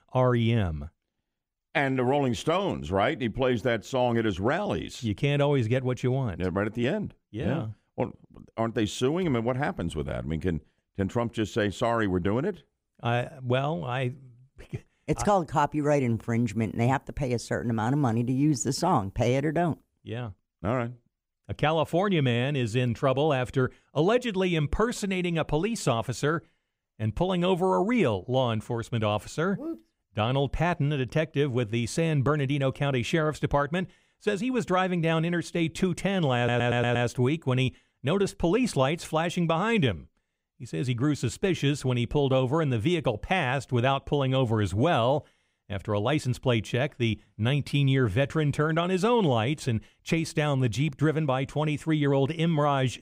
R.E.M. And the Rolling Stones, right? He plays that song at his rallies. You can't always get what you want. Yeah, right at the end, yeah. yeah. Well, aren't they suing him? And what happens with that? I mean, can can Trump just say sorry? We're doing it. I uh, well, I. It's I, called copyright infringement, and they have to pay a certain amount of money to use the song. Pay it or don't. Yeah. All right. A California man is in trouble after allegedly impersonating a police officer and pulling over a real law enforcement officer. Whoops. Donald Patton, a detective with the San Bernardino County Sheriff's Department, says he was driving down Interstate 210 last week when he noticed police lights flashing behind him. He says he grew suspicious when he pulled over and the vehicle passed without pulling over as well. After a license plate check, the 19 year veteran turned on his own lights and chased down the Jeep driven by 23 year old Imraj